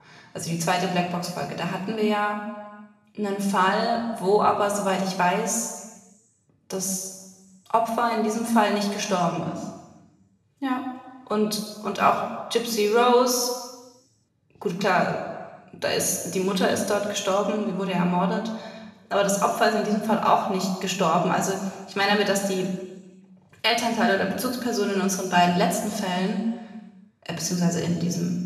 also die zweite Blackbox-Folge. Da hatten wir ja einen Fall, wo aber, soweit ich weiß, das Opfer in diesem Fall nicht gestorben ist. Ja. Und, und auch Gypsy Rose, gut klar, da ist, die Mutter ist dort gestorben, sie wurde ja ermordet. Aber das Opfer ist in diesem Fall auch nicht gestorben. Also, ich meine damit, dass die Elternteile oder Bezugspersonen in unseren beiden letzten Fällen beziehungsweise in diesem